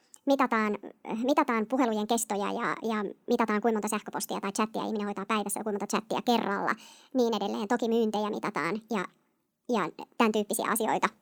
mitataan, mitataan puhelujen kestoja ja, ja, mitataan kuinka monta sähköpostia tai chattia ihminen hoitaa päivässä, tai kuinka monta chattia kerralla, niin edelleen. Toki myyntejä mitataan ja, ja tämän tyyppisiä asioita.